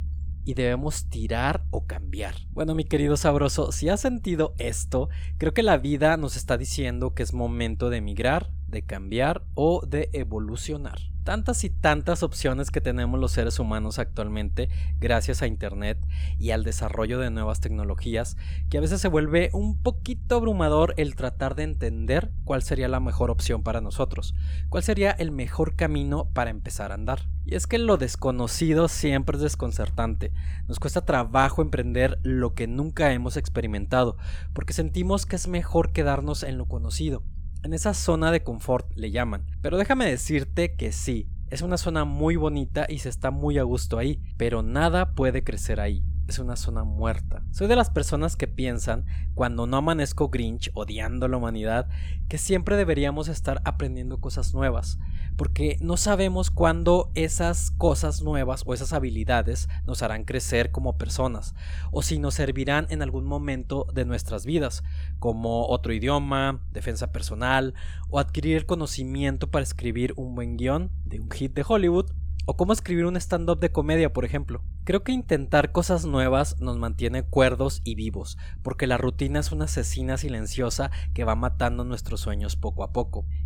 Y debemos tirar o cambiar. Bueno, mi querido sabroso, si has sentido esto, creo que la vida nos está diciendo que es momento de emigrar, de cambiar o de evolucionar tantas y tantas opciones que tenemos los seres humanos actualmente gracias a internet y al desarrollo de nuevas tecnologías que a veces se vuelve un poquito abrumador el tratar de entender cuál sería la mejor opción para nosotros, cuál sería el mejor camino para empezar a andar. Y es que lo desconocido siempre es desconcertante, nos cuesta trabajo emprender lo que nunca hemos experimentado, porque sentimos que es mejor quedarnos en lo conocido en esa zona de confort le llaman pero déjame decirte que sí, es una zona muy bonita y se está muy a gusto ahí pero nada puede crecer ahí es una zona muerta. Soy de las personas que piensan, cuando no amanezco Grinch odiando a la humanidad, que siempre deberíamos estar aprendiendo cosas nuevas, porque no sabemos cuándo esas cosas nuevas o esas habilidades nos harán crecer como personas, o si nos servirán en algún momento de nuestras vidas, como otro idioma, defensa personal, o adquirir conocimiento para escribir un buen guión de un hit de Hollywood, o cómo escribir un stand-up de comedia, por ejemplo. Creo que intentar cosas nuevas nos mantiene cuerdos y vivos, porque la rutina es una asesina silenciosa que va matando nuestros sueños poco a poco.